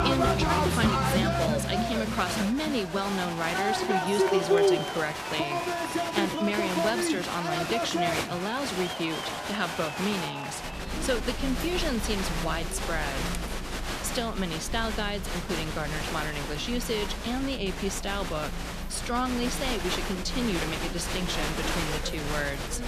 In trying to find examples, I came across many well known writers who used these words incorrectly, and Merriam Webster's online dictionary allows refute to have both meanings, so the confusion seems widespread. Still, many style guides, including Gardner's Modern English Usage and the AP Stylebook, strongly say we should continue to make a distinction between the two words.